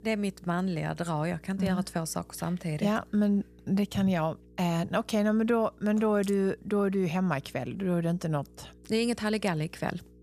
det är mitt vanliga drag, jag kan inte mm. göra två saker samtidigt. Ja, men det kan jag. Eh, Okej, okay, no, men, då, men då, är du, då är du hemma ikväll, då är det inte något... Det är inget halligall ikväll, kväll,